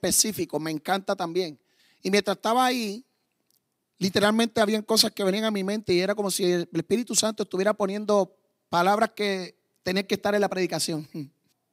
Me encanta también. Y mientras estaba ahí, literalmente habían cosas que venían a mi mente. Y era como si el Espíritu Santo estuviera poniendo palabras que tenía que estar en la predicación.